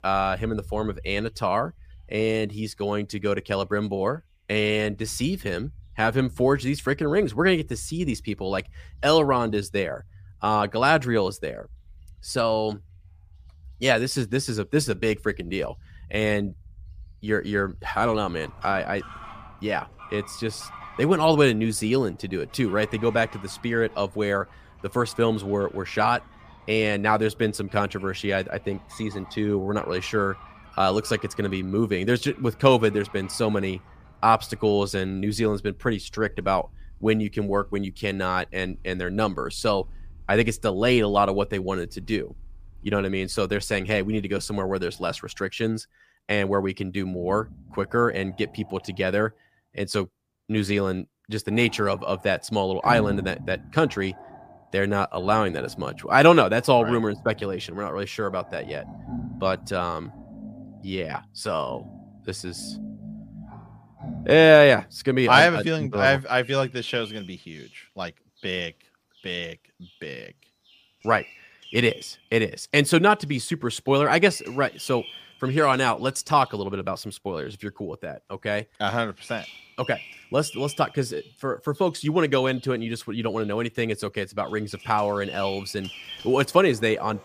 uh, him in the form of Anatar, and he's going to go to Celebrimbor and deceive him. Have him forge these freaking rings. We're gonna get to see these people. Like Elrond is there. Uh, Galadriel is there. So yeah, this is this is a this is a big freaking deal. And you're you're I don't know, man. I, I yeah, it's just they went all the way to New Zealand to do it too, right? They go back to the spirit of where the first films were were shot. And now there's been some controversy. I, I think season two, we're not really sure. It uh, looks like it's going to be moving. There's just, With COVID, there's been so many obstacles, and New Zealand's been pretty strict about when you can work, when you cannot, and, and their numbers. So I think it's delayed a lot of what they wanted to do. You know what I mean? So they're saying, hey, we need to go somewhere where there's less restrictions and where we can do more quicker and get people together. And so New Zealand, just the nature of, of that small little island and that, that country. They're not allowing that as much. I don't know. That's all right. rumor and speculation. We're not really sure about that yet. But um yeah. So this is, yeah, yeah. It's going to be, un- I have a incredible. feeling, I, have, I feel like this show is going to be huge. Like big, big, big. Right. It is. It is. And so, not to be super spoiler, I guess, right. So, from here on out, let's talk a little bit about some spoilers if you're cool with that. Okay. 100%. Okay. Let's let's talk because for for folks you want to go into it and you just you don't want to know anything. It's okay. It's about rings of power and elves. And what's funny is they on